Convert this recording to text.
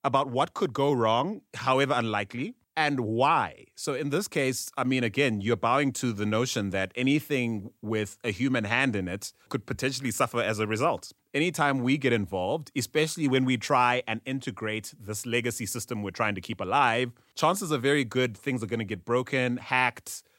about what could go wrong, however unlikely. And why? So, in this case, I mean, again, you're bowing to the notion that anything with a human hand in it could potentially suffer as a result. Anytime we get involved, especially when we try and integrate this legacy system we're trying to keep alive, chances are very good things are going to get broken, hacked,